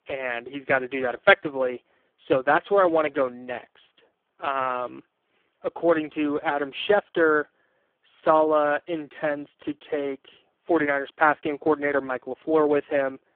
and he's got to do that effectively. So that's where I want to go next. Um, according to Adam Schefter, Sala intends to take 49ers pass game coordinator Mike LaFleur with him